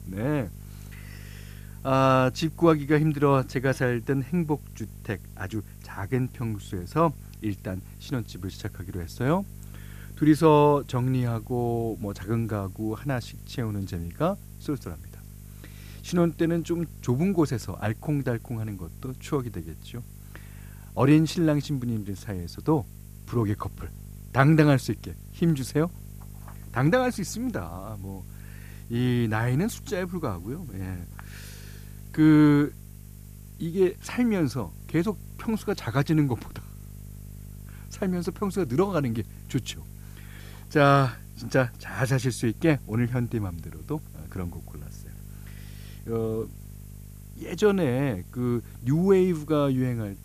네. 아, 집 구하기가 힘들어 제가 살던 행복 주택 아주 작은 평수에서 일단 신혼집을 시작하기로 했어요. 둘이서 정리하고 뭐 작은 가구 하나씩 채우는 재미가 쏠쏠합니다. 신혼 때는 좀 좁은 곳에서 알콩달콩하는 것도 추억이 되겠죠. 어린 신랑 신부님들 사이에서도 부로개 커플 당당할 수 있게 힘 주세요. 당당할 수 있습니다. 뭐이 나이는 숫자에 불과하고요. 예. 그 이게 살면서 계속 평수가 작아지는 것보다 살면서 평수가 늘어가는 게 좋죠. 자 진짜 잘사실수 있게 오늘 현대맘대로도 그런 곡 골랐어요. 어 예전에 그 뉴웨이브가 유행할